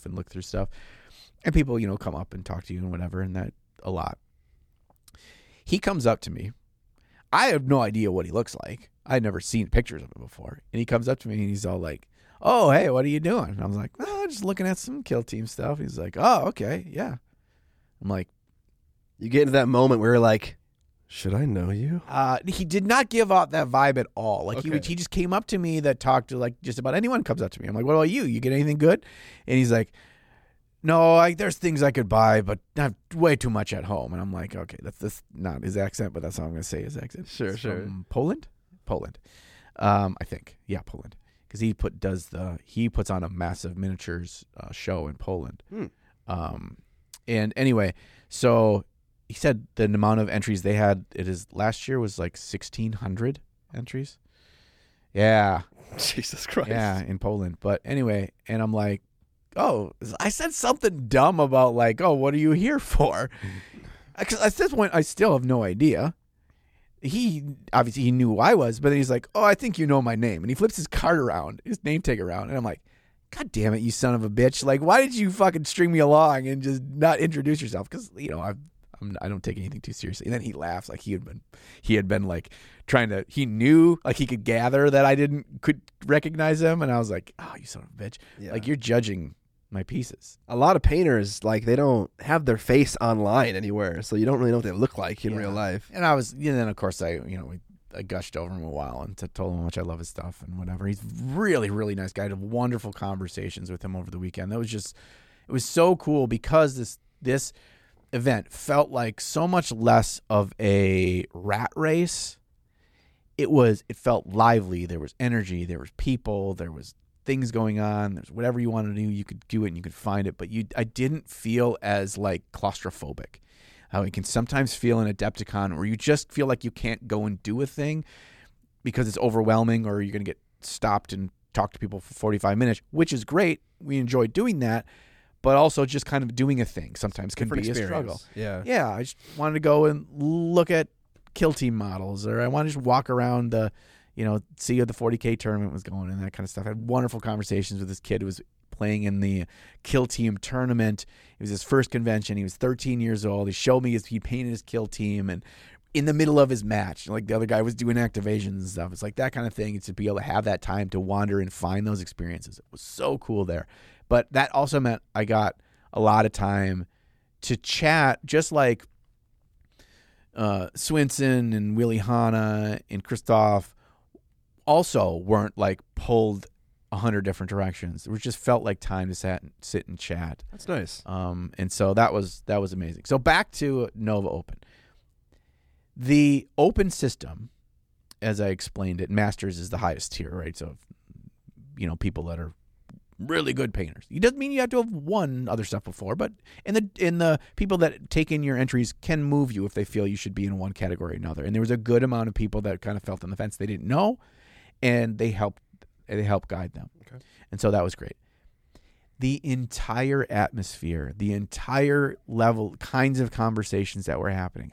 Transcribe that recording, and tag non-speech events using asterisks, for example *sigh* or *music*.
and look through stuff. And people, you know, come up and talk to you and whatever, and that a lot. He comes up to me. I have no idea what he looks like. I had never seen pictures of him before. And he comes up to me and he's all like, Oh hey, what are you doing? And I was like, Oh, just looking at some kill team stuff. He's like, Oh, okay, yeah. I'm like You get into that moment where you are like, Should I know you? Uh, he did not give off that vibe at all. Like okay. he he just came up to me that talked to like just about anyone comes up to me. I'm like, What about you? You get anything good? And he's like, No, like there's things I could buy, but not way too much at home. And I'm like, Okay, that's this not his accent, but that's how I'm gonna say his accent. Sure, it's sure. From Poland? Poland. Um, I think. Yeah, Poland because he put does the he puts on a massive miniatures uh show in Poland. Hmm. Um and anyway, so he said the amount of entries they had it is last year was like 1600 entries. Yeah, Jesus Christ. Yeah, in Poland. But anyway, and I'm like, "Oh, I said something dumb about like, oh, what are you here for?" *laughs* Cuz at this point I still have no idea. He obviously he knew who I was, but then he's like, "Oh, I think you know my name." And he flips his card around, his name tag around, and I'm like, "God damn it, you son of a bitch! Like, why did you fucking string me along and just not introduce yourself? Because you know I'm, I'm I don't take anything too seriously." And then he laughs, like he had been he had been like trying to he knew like he could gather that I didn't could recognize him, and I was like, "Oh, you son of a bitch! Yeah. Like you're judging." my pieces a lot of painters like they don't have their face online anywhere so you don't really know what they look like in yeah. real life and i was and then of course i you know i gushed over him a while and told him how much i love his stuff and whatever he's really really nice guy i had wonderful conversations with him over the weekend that was just it was so cool because this this event felt like so much less of a rat race it was it felt lively there was energy there was people there was things going on there's whatever you want to do you could do it and you could find it but you i didn't feel as like claustrophobic how uh, we can sometimes feel an adepticon where you just feel like you can't go and do a thing because it's overwhelming or you're going to get stopped and talk to people for 45 minutes which is great we enjoy doing that but also just kind of doing a thing sometimes a can be experience. a struggle yeah yeah i just wanted to go and look at kill team models or i want to just walk around the you know, see how the 40K tournament was going and that kind of stuff. I had wonderful conversations with this kid who was playing in the kill team tournament. It was his first convention. He was 13 years old. He showed me his, he painted his kill team and in the middle of his match, like the other guy was doing activations and stuff. It's like that kind of thing and to be able to have that time to wander and find those experiences. It was so cool there. But that also meant I got a lot of time to chat, just like uh, Swinson and Willie Hanna and Christoph. Also, weren't like pulled a hundred different directions. It just felt like time to sat and sit and chat. That's nice. Um, and so that was that was amazing. So back to Nova Open, the open system, as I explained it, masters is the highest tier, right? So, if, you know, people that are really good painters. It doesn't mean you have to have won other stuff before. But in the in the people that take in your entries can move you if they feel you should be in one category or another. And there was a good amount of people that kind of felt on the fence. They didn't know and they helped they helped guide them okay. and so that was great the entire atmosphere the entire level kinds of conversations that were happening